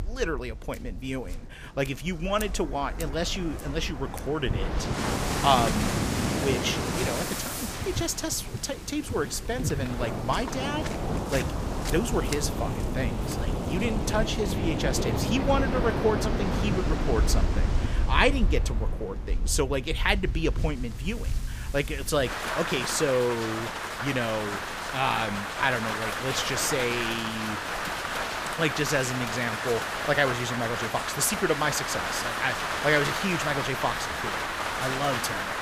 literally appointment viewing like if you wanted to watch unless you unless you recorded it um which you know at the time VHS tests, t- tapes were expensive and like my dad like those were his fucking things like you didn't touch his VHS tapes he wanted to record something he would record something i didn't get to record things so like it had to be appointment viewing like it's like okay so you know um i don't know like let's just say like just as an example like i was using michael j fox the secret of my success like i like i was a huge michael j fox kid i loved him